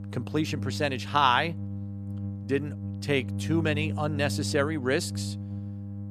Completion percentage high, didn't take too many unnecessary risks,